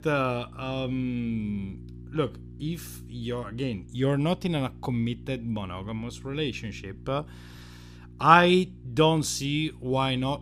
uh, um, look if you're again you're not in a committed monogamous relationship uh, i don't see why not